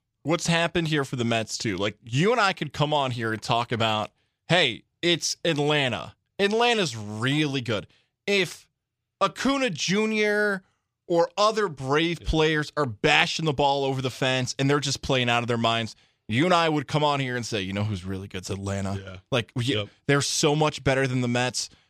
What's happened here for the Mets, too? Like, you and I could come on here and talk about, hey, it's Atlanta. Atlanta's really good. If Acuna Jr. or other brave yeah. players are bashing the ball over the fence and they're just playing out of their minds, you and I would come on here and say, you know who's really good? It's Atlanta. Yeah. Like, yep. they're so much better than the Mets.